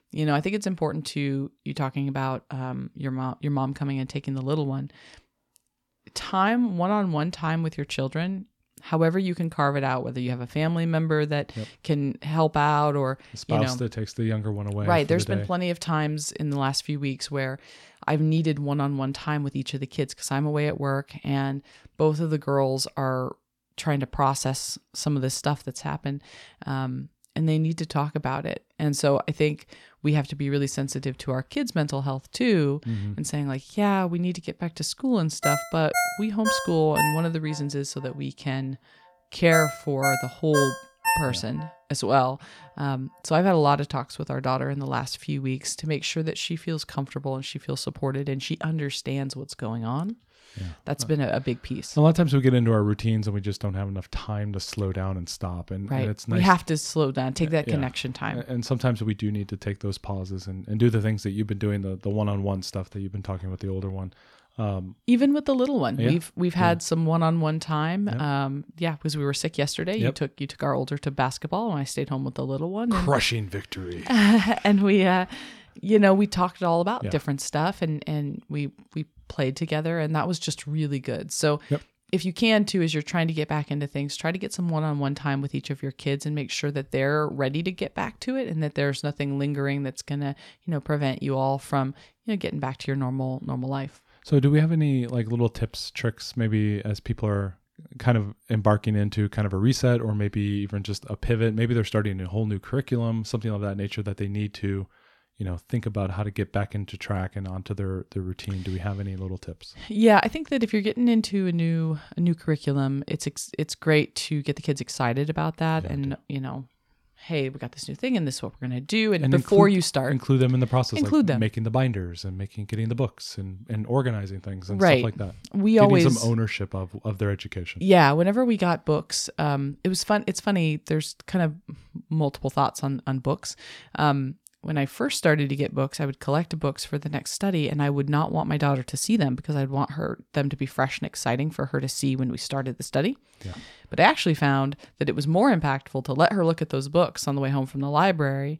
You know, I think it's important to you talking about um, your mom, your mom coming and taking the little one time, one-on-one time with your children, however you can carve it out, whether you have a family member that yep. can help out or the spouse you know, that takes the younger one away. Right. For there's the day. been plenty of times in the last few weeks where. I've needed one on one time with each of the kids because I'm away at work and both of the girls are trying to process some of this stuff that's happened um, and they need to talk about it. And so I think we have to be really sensitive to our kids' mental health too mm-hmm. and saying, like, yeah, we need to get back to school and stuff, but we homeschool. And one of the reasons is so that we can care for the whole person. Yeah. As well. Um, so, I've had a lot of talks with our daughter in the last few weeks to make sure that she feels comfortable and she feels supported and she understands what's going on. Yeah. That's uh, been a, a big piece. A lot of times we get into our routines and we just don't have enough time to slow down and stop. And, right. and it's nice. We have to slow down, take that yeah. connection time. And sometimes we do need to take those pauses and, and do the things that you've been doing the one on one stuff that you've been talking about, the older one. Um, Even with the little one, yeah, we've we've yeah. had some one-on-one time. Yeah, because um, yeah, we were sick yesterday. Yep. You took you took our older to basketball, and I stayed home with the little one. Crushing and, victory, and we, uh, you know, we talked all about yeah. different stuff, and and we we played together, and that was just really good. So, yep. if you can too, as you're trying to get back into things, try to get some one-on-one time with each of your kids, and make sure that they're ready to get back to it, and that there's nothing lingering that's gonna you know prevent you all from you know, getting back to your normal normal life so do we have any like little tips tricks maybe as people are kind of embarking into kind of a reset or maybe even just a pivot maybe they're starting a whole new curriculum something of that nature that they need to you know think about how to get back into track and onto their, their routine do we have any little tips yeah i think that if you're getting into a new a new curriculum it's ex- it's great to get the kids excited about that yeah, and too. you know Hey, we got this new thing, and this is what we're gonna do. And, and before include, you start, include them in the process. Include like them making the binders and making, getting the books and and organizing things and right. stuff like that. We getting always some ownership of of their education. Yeah, whenever we got books, um, it was fun. It's funny. There's kind of multiple thoughts on on books. Um, when I first started to get books, I would collect books for the next study, and I would not want my daughter to see them because I'd want her them to be fresh and exciting for her to see when we started the study. Yeah. But I actually found that it was more impactful to let her look at those books on the way home from the library,